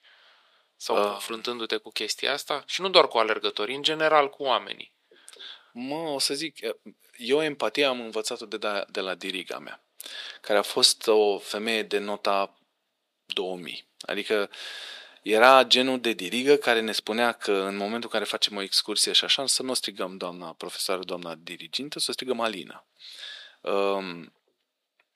Sau, uh. confruntându te cu chestia asta? Și nu doar cu alergătorii, în general cu oamenii. Mă, o să zic, eu empatia am învățat-o de la, de la Diriga mea, care a fost o femeie de nota 2000. Adică. Era genul de dirigă care ne spunea că în momentul în care facem o excursie și așa să nu strigăm doamna profesoară, doamna dirigintă, să strigăm Alina. Um,